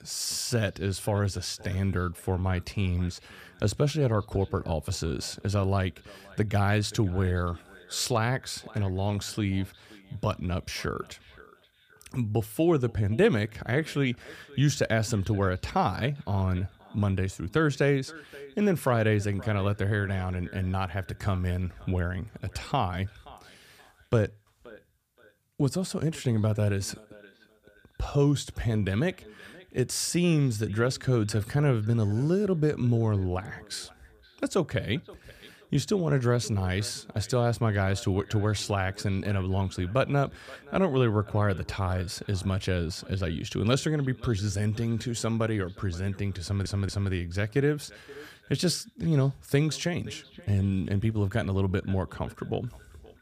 set as far as a standard for my teams, especially at our corporate offices, is I like the guys to wear slacks and a long sleeve button up shirt. Before the pandemic, I actually used to ask them to wear a tie on Mondays through Thursdays. And then Fridays, they can kind of let their hair down and, and not have to come in wearing a tie. But what's also interesting about that is Post pandemic, it seems that dress codes have kind of been a little bit more lax. That's okay. You still want to dress nice. I still ask my guys to wear, to wear slacks and, and a long sleeve button up. I don't really require the ties as much as, as I used to, unless they're going to be presenting to somebody or presenting to some of the executives. It's just, you know, things change and, and people have gotten a little bit more comfortable